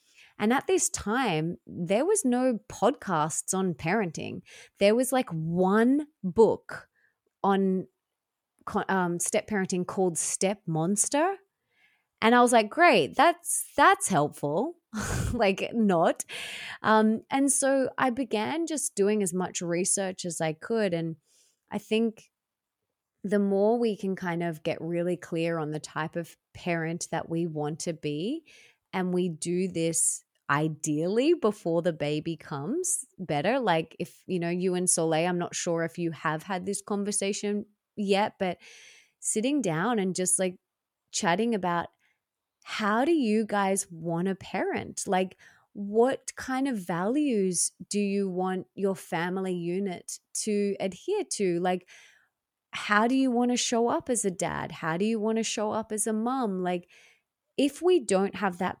And at this time there was no podcasts on parenting. There was like one book on um, step parenting called step monster and i was like great that's that's helpful like not um, and so i began just doing as much research as i could and i think the more we can kind of get really clear on the type of parent that we want to be and we do this ideally before the baby comes better like if you know you and soleil i'm not sure if you have had this conversation Yet, but sitting down and just like chatting about how do you guys want to parent? Like, what kind of values do you want your family unit to adhere to? Like, how do you want to show up as a dad? How do you want to show up as a mom? Like, if we don't have that